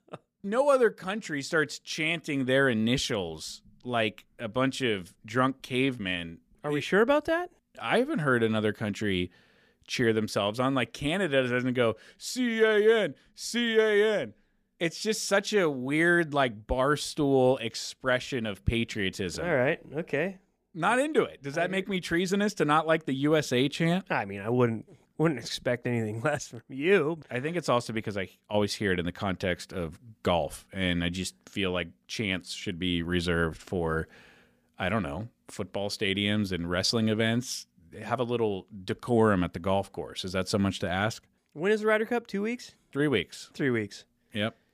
No other country starts chanting their initials like a bunch of drunk cavemen. Are we they, sure about that? I haven't heard another country cheer themselves on. Like Canada doesn't go C A N, C A N. It's just such a weird, like barstool expression of patriotism. All right. Okay. Not into it. Does I, that make me treasonous to not like the USA chant? I mean, I wouldn't. Wouldn't expect anything less from you. I think it's also because I always hear it in the context of golf. And I just feel like chance should be reserved for, I don't know, football stadiums and wrestling events. Have a little decorum at the golf course. Is that so much to ask? When is the Ryder Cup? Two weeks? Three weeks. Three weeks. Yep.